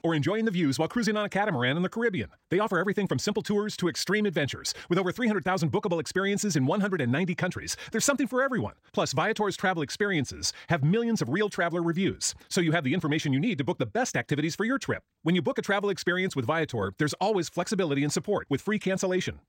or enjoying the views while cruising on a catamaran in the Caribbean. They offer everything from simple tours to extreme adventures. With over 300,000 bookable experiences in 190 countries, there's something for everyone. Plus, Viator's travel experiences have millions of real traveler reviews, so you have the information you need to book the best activities for your trip. When you book a travel experience with Viator, there's always flexibility and support with free cancellation,